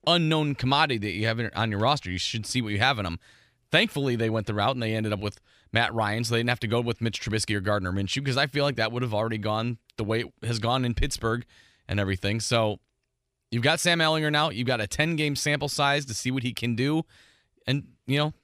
unknown commodity that you have on your roster. You should see what you have in them. Thankfully they went the route and they ended up with Matt Ryan, so they didn't have to go with Mitch Trubisky or Gardner Minshew, because I feel like that would have already gone the way it has gone in Pittsburgh and everything. So you've got Sam Ellinger now. You've got a ten game sample size to see what he can do. And, you